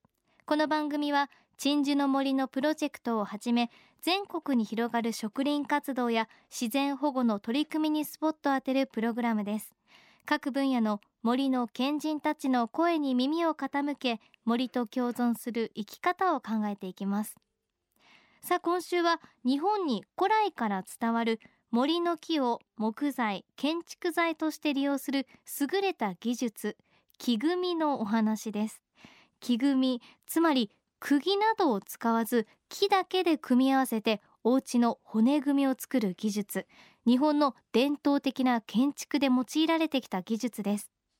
この番組は珍珠の森のプロジェクトをはじめ全国に広がる植林活動や自然保護の取り組みにスポットを当てるプログラムです各分野の森の賢人たちの声に耳を傾け森と共存する生き方を考えていきますさあ今週は日本に古来から伝わる森の木を木材建築材として利用する優れた技術木組みのお話です木組みつまり釘などを使わず木だけで組み合わせてお家の骨組みを作る技術日本の伝統的な建築で用いられてきた技術です